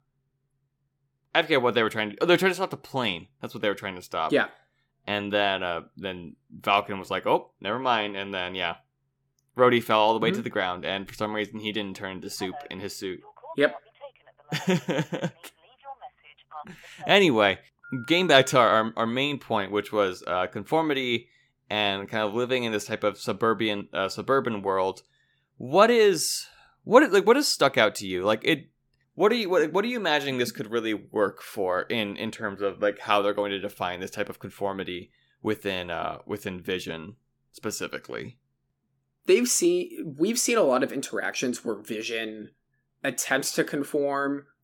I forget what they were trying to do. Oh, They are trying to stop the plane. That's what they were trying to stop. Yeah. And then, uh, then Falcon was like, oh, never mind. And then, yeah. Rody fell all the mm-hmm. way to the ground. And for some reason, he didn't turn into soup in his suit. Yep. anyway, getting back to our our main point, which was, uh, conformity and kind of living in this type of suburban, uh, suburban world. What is, what is, like, what has stuck out to you? Like, it, what do you what What are you imagining this could really work for in in terms of like how they're going to define this type of conformity within uh, within Vision specifically? They've seen we've seen a lot of interactions where Vision attempts to conform,